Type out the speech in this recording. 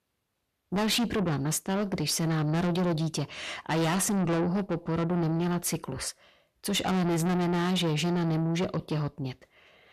Další problém nastal, když se nám narodilo dítě a já jsem dlouho po porodu neměla cyklus což ale neznamená, že žena nemůže otěhotnět.